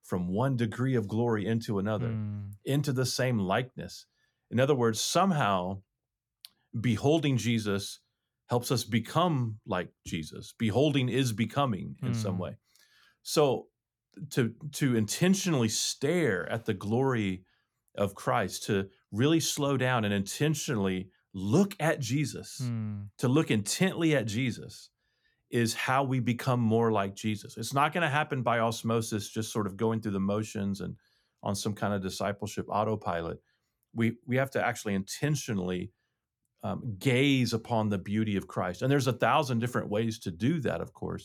from one degree of glory into another, mm. into the same likeness. In other words, somehow beholding Jesus helps us become like Jesus. Beholding is becoming in mm. some way. So to to intentionally stare at the glory of Christ, to really slow down and intentionally look at jesus hmm. to look intently at jesus is how we become more like jesus it's not going to happen by osmosis just sort of going through the motions and on some kind of discipleship autopilot we we have to actually intentionally um, gaze upon the beauty of christ and there's a thousand different ways to do that of